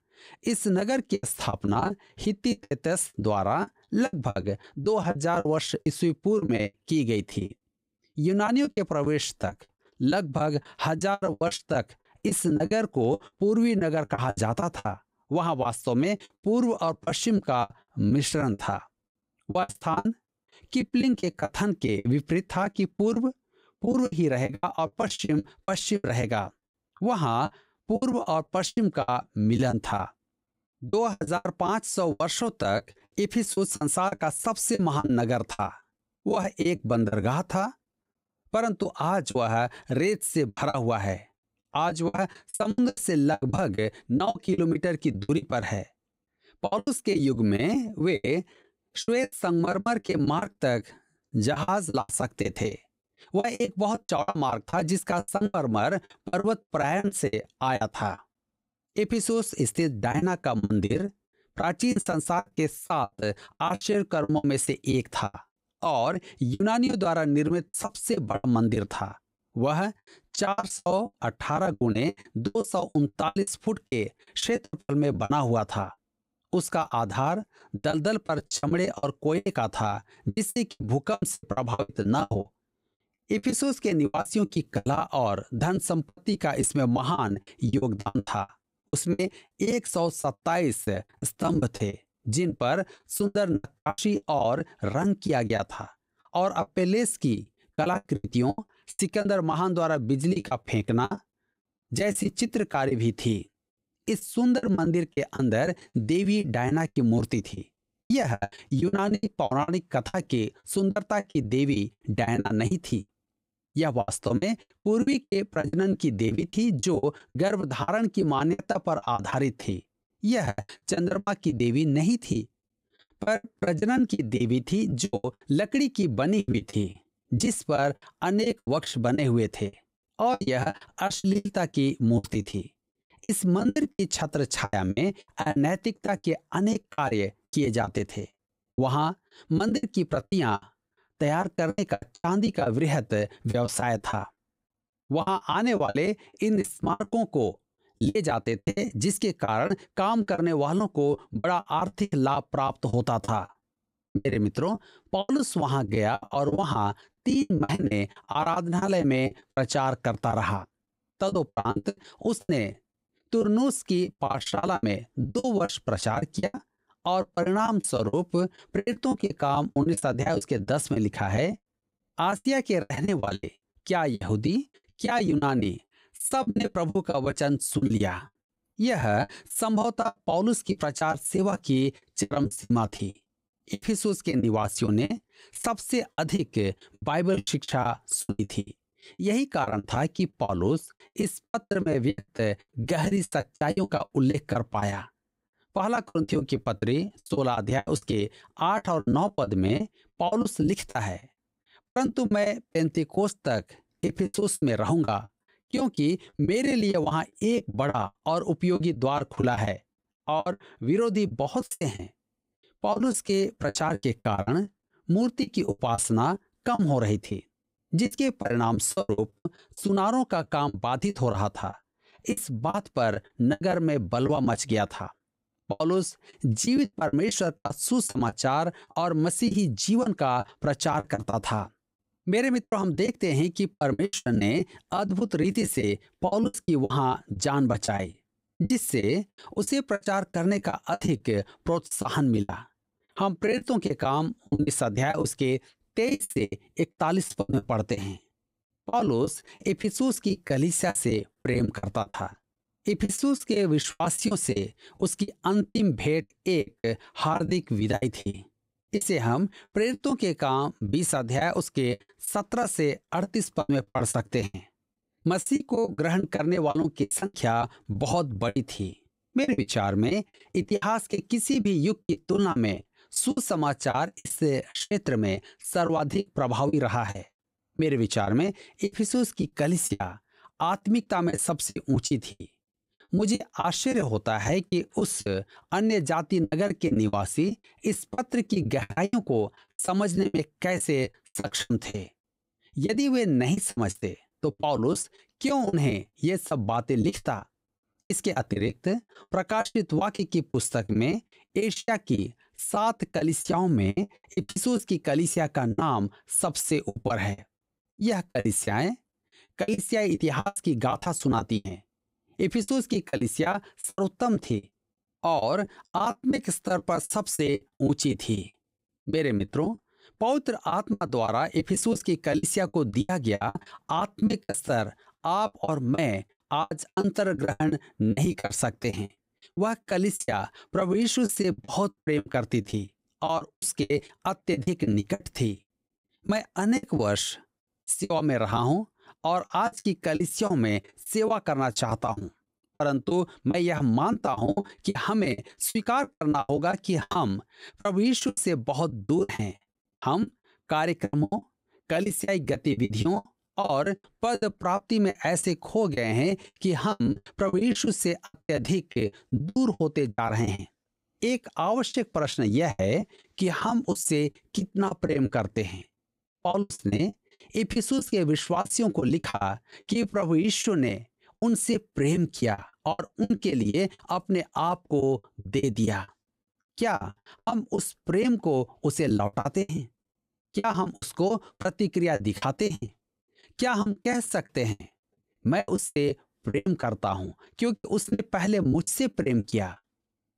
इस नगर की स्थापना तेतस द्वारा लगभग दो हजार वर्ष ईस्वी पूर्व में की गई थी यूनानियों के प्रवेश तक लगभग हजार वर्ष तक इस नगर को पूर्वी नगर कहा जाता था वहां वास्तव में पूर्व और पश्चिम का मिश्रण था वह स्थान किपलिंग के कथन के विपरीत था कि पूर्व पूर्व ही रहेगा और पश्चिम पश्चिम रहेगा वहां पूर्व और पश्चिम का मिलन था 2500 वर्षों तक इफिस संसार का सबसे महान नगर था वह एक बंदरगाह था परंतु आज वह रेत से भरा हुआ है आज वह समुद्र से लगभग 9 किलोमीटर की दूरी पर है पॉलुस के युग में वे श्वेत संगमरमर के मार्ग तक जहाज ला सकते थे वह एक बहुत चौड़ा मार्ग था जिसका संगमरमर पर्वत पर्वतपरायण से आया था एपिसोस स्थित डायना का मंदिर प्राचीन संसार के सात आश्चर्यकर्मों में से एक था और यूनानियों द्वारा निर्मित सबसे बड़ा मंदिर था वह 418 सौ फुट के क्षेत्रफल में बना हुआ था उसका आधार दलदल पर चमड़े और कोयले का था जिससे कि भूकंप से प्रभावित न हो इफिसोस के निवासियों की कला और धन संपत्ति का इसमें महान योगदान था उसमें एक स्तंभ थे जिन पर सुंदर नक्काशी और रंग किया गया था और अपेलेस की कलाकृतियों सिकंदर महान द्वारा बिजली का फेंकना जैसी चित्रकारी भी थी इस सुंदर मंदिर के अंदर देवी डायना की मूर्ति थी यह यूनानी पौराणिक कथा के सुंदरता की देवी डायना नहीं थी यह वास्तव में पूर्वी के प्रजनन की देवी थी जो गर्भधारण की मान्यता पर आधारित थी यह चंद्रमा की देवी नहीं थी पर प्रजनन की देवी थी जो लकड़ी की बनी हुई थी जिस पर अनेक वक्ष बने हुए थे और यह अश्लीलता की मूर्ति थी इस मंदिर की छत्र छाया में अनैतिकता के अनेक कार्य किए जाते थे वहां मंदिर की प्रतियां तैयार करने का चांदी का वृहत व्यवसाय था वहां आने वाले इन स्मारकों को ले जाते थे जिसके कारण काम करने वालों को बड़ा आर्थिक लाभ प्राप्त होता था मेरे मित्रों पौलस वहां गया और वहां तीन महीने आराधनालय में प्रचार करता रहा तदोपरांत उसने पाठशाला में दो वर्ष प्रचार किया और परिणाम स्वरूप प्रेरित के काम उन्नीस अध्याय उसके दस में लिखा है आसिया के रहने वाले क्या यहूदी क्या यूनानी सब ने प्रभु का वचन सुन लिया यह संभवता पॉलुस की प्रचार सेवा की चरम सीमा थी इफिसुस के निवासियों ने सबसे अधिक बाइबल शिक्षा सुनी थी यही कारण था कि पॉलुस इस पत्र में व्यक्त गहरी सच्चाइयों का उल्लेख कर पाया पहला क्रंथियों के पत्री 16 अध्याय उसके आठ और नौ पद में पॉलुस लिखता है परंतु मैं पेंटिकोस तक इफिसोस में रहूंगा क्योंकि मेरे लिए वहां एक बड़ा और उपयोगी द्वार खुला है और विरोधी बहुत से हैं पॉलुस के प्रचार के कारण मूर्ति की उपासना कम हो रही थी जिसके परिणाम स्वरूप सुनारों का काम बाधित हो रहा था इस बात पर नगर में बलवा मच गया था पौलुस जीवित परमेश्वर का सुसमाचार और मसीही जीवन का प्रचार करता था मेरे मित्रों हम देखते हैं कि परमेश्वर ने अद्भुत रीति से पौलुस की वहां जान बचाई जिससे उसे प्रचार करने का अधिक प्रोत्साहन मिला हम प्रेरितों के काम 19 अध्याय उसके तेईस से इकतालीस पद में पढ़ते हैं पालुस की इफिसा से प्रेम करता था के विश्वासियों से उसकी अंतिम भेंट एक हार्दिक विदाई थी इसे हम प्रेरित के काम बीस अध्याय उसके सत्रह से अड़तीस पद में पढ़ सकते हैं मसीह को ग्रहण करने वालों की संख्या बहुत बड़ी थी मेरे विचार में इतिहास के किसी भी युग की तुलना में सुसमाचार इस क्षेत्र में सर्वाधिक प्रभावी रहा है मेरे विचार में इफिस की कलिसिया आत्मिकता में सबसे ऊंची थी मुझे आश्चर्य होता है कि उस अन्य जाति नगर के निवासी इस पत्र की गहराइयों को समझने में कैसे सक्षम थे यदि वे नहीं समझते तो पॉलुस क्यों उन्हें यह सब बातें लिखता इसके अतिरिक्त प्रकाशित वाक्य की पुस्तक में एशिया की सात कलिसिया का नाम सबसे ऊपर है यह कलिश्या है? कलिश्या इतिहास की गाथा सुनाती हैं। की कलिसिया सर्वोत्तम थी और आत्मिक स्तर पर सबसे ऊंची थी मेरे मित्रों पवित्र आत्मा द्वारा इफिसूस की कलिसिया को दिया गया आत्मिक स्तर आप और मैं आज अंतरग्रहण नहीं कर सकते हैं वह कलिसिया यीशु से बहुत प्रेम करती थी और उसके अत्यधिक निकट थी मैं अनेक वर्ष सेवा में रहा हूं और आज की कलिसिया में सेवा करना चाहता हूं परंतु मैं यह मानता हूं कि हमें स्वीकार करना होगा कि हम यीशु से बहुत दूर हैं हम कार्यक्रमों कलिसियाई गतिविधियों और पद प्राप्ति में ऐसे खो गए हैं कि हम प्रभु यशु से अत्यधिक दूर होते जा रहे हैं एक आवश्यक प्रश्न यह है कि हम उससे कितना प्रेम करते हैं पॉलुस ने इफिसुस के विश्वासियों को लिखा कि प्रभु यीशु ने उनसे प्रेम किया और उनके लिए अपने आप को दे दिया क्या हम उस प्रेम को उसे लौटाते हैं क्या हम उसको प्रतिक्रिया दिखाते हैं क्या हम कह सकते हैं मैं उससे प्रेम करता हूं क्योंकि उसने पहले मुझसे प्रेम किया